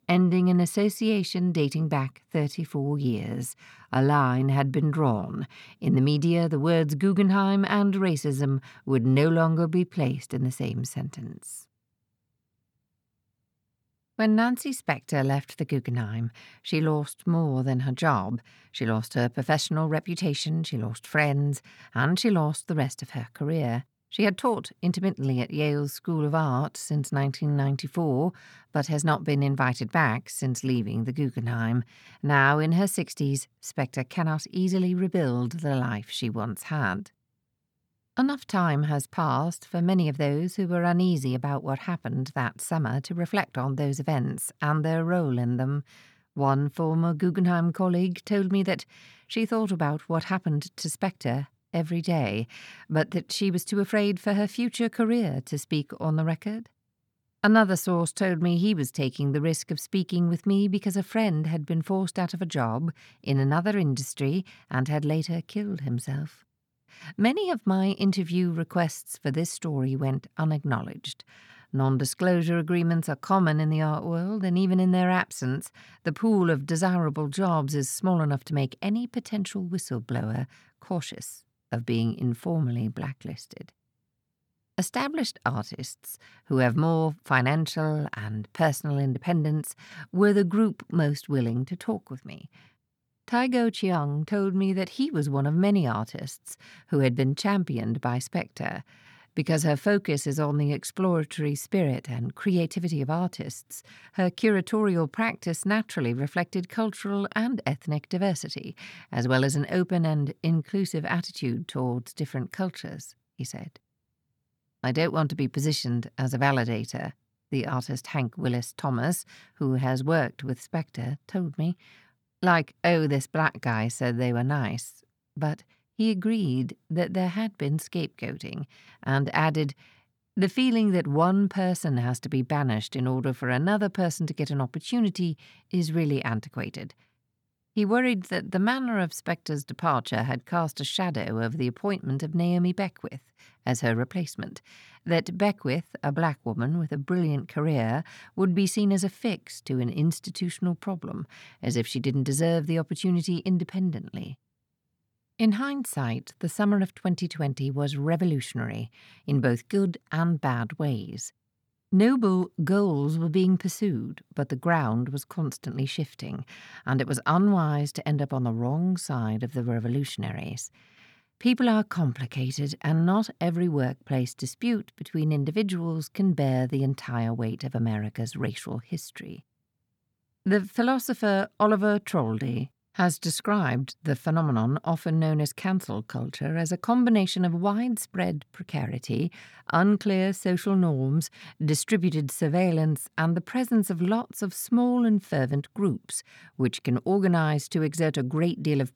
ending an association dating back 34 years. A line had been drawn. In the media, the words Guggenheim and racism would no longer be placed in the same sentence. When Nancy Spector left the Guggenheim she lost more than her job; she lost her professional reputation, she lost friends, and she lost the rest of her career. She had taught intermittently at Yale's School of Art since nineteen ninety four, but has not been invited back since leaving the Guggenheim. Now, in her sixties, Spector cannot easily rebuild the life she once had. Enough time has passed for many of those who were uneasy about what happened that summer to reflect on those events and their role in them. One former Guggenheim colleague told me that she thought about what happened to Spectre every day, but that she was too afraid for her future career to speak on the record. Another source told me he was taking the risk of speaking with me because a friend had been forced out of a job in another industry and had later killed himself. Many of my interview requests for this story went unacknowledged. Non disclosure agreements are common in the art world, and even in their absence, the pool of desirable jobs is small enough to make any potential whistleblower cautious of being informally blacklisted. Established artists, who have more financial and personal independence, were the group most willing to talk with me. Taigo Chiang told me that he was one of many artists who had been championed by Spectre. Because her focus is on the exploratory spirit and creativity of artists, her curatorial practice naturally reflected cultural and ethnic diversity, as well as an open and inclusive attitude towards different cultures, he said. I don't want to be positioned as a validator, the artist Hank Willis Thomas, who has worked with Spectre, told me. Like, oh, this black guy said they were nice, but he agreed that there had been scapegoating and added, The feeling that one person has to be banished in order for another person to get an opportunity is really antiquated. He worried that the manner of Specter's departure had cast a shadow over the appointment of Naomi Beckwith as her replacement, that Beckwith, a black woman with a brilliant career, would be seen as a fix to an institutional problem, as if she didn't deserve the opportunity independently. In hindsight, the summer of 2020 was revolutionary in both good and bad ways noble goals were being pursued but the ground was constantly shifting and it was unwise to end up on the wrong side of the revolutionaries. people are complicated and not every workplace dispute between individuals can bear the entire weight of america's racial history the philosopher oliver troldy. Has described the phenomenon often known as cancel culture as a combination of widespread precarity, unclear social norms, distributed surveillance, and the presence of lots of small and fervent groups which can organize to exert a great deal of